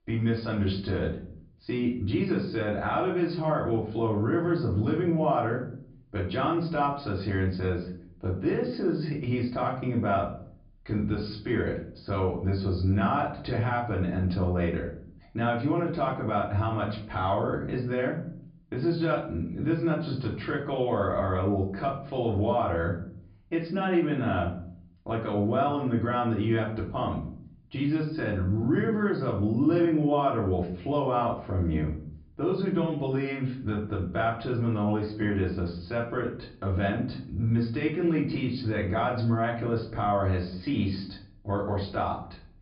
be misunderstood See, Jesus said, out of his heart will flow rivers of living water. But John stops us here and says, but this is, he's talking about the Spirit. So this was not to happen until later. Now, if you want to talk about how much power is there, this is, just, this is not just a trickle or, or a little cup full of water. It's not even a, like a well in the ground that you have to pump. Jesus said, rivers of living water will flow out from you. Those who don't believe that the baptism in the Holy Spirit is a separate event, mistakenly teach that God's miraculous power has ceased or, or stopped.